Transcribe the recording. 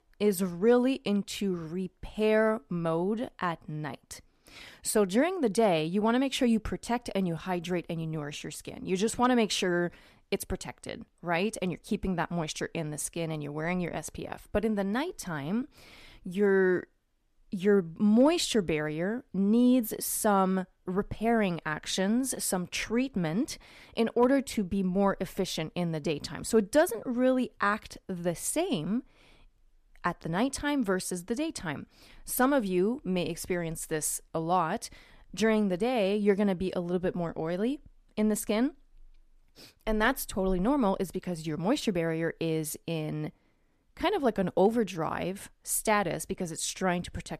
is really into repair mode at night. So during the day, you want to make sure you protect and you hydrate and you nourish your skin. You just want to make sure it's protected, right? And you're keeping that moisture in the skin and you're wearing your SPF. But in the nighttime, your your moisture barrier needs some repairing actions, some treatment in order to be more efficient in the daytime. So it doesn't really act the same at the nighttime versus the daytime. Some of you may experience this a lot. During the day, you're gonna be a little bit more oily in the skin. And that's totally normal, is because your moisture barrier is in kind of like an overdrive status because it's trying to